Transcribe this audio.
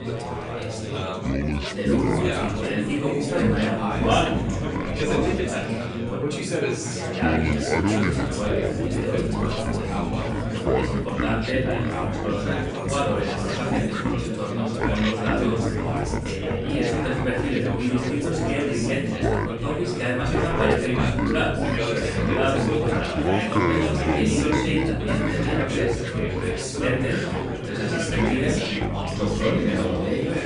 The only sport I like is Major League Baseball. It's the only. I don't even follow it in recent years. I tried to cancel my MLB TV subscription. I just don't really know how to do it, so I think I still subscribe. But but after they embraced BLM, I said, "Okay, I'm done with MLB. I'm not watching baseball this year." And that was some years ago now.